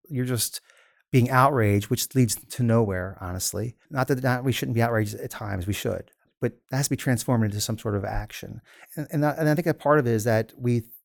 you're just being outraged, which leads to nowhere. Honestly, not that not, we shouldn't be outraged at times, we should, but that has to be transformed into some sort of action. And, and, I, and I think a part of it is that we